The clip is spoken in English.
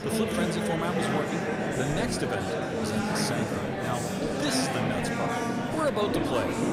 The Flip Frenzy format was working. The next event was at the Sanctum. Now, this is the nuts part. We're about to play